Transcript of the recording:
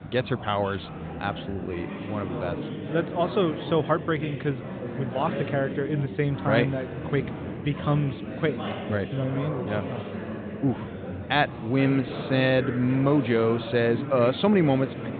and gets her powers, absolutely one of the best. That's also so heartbreaking because we lost a character in the same time right? that Quake becomes Quake. Right. You know what I mean? It's, yeah. ugh. Oof at wim said mojo says uh, so many moments i